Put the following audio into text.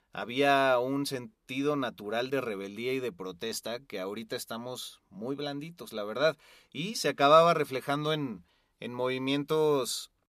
había un sentido natural de rebeldía y de protesta que ahorita estamos muy blanditos, la verdad. Y se acababa reflejando en, en movimientos...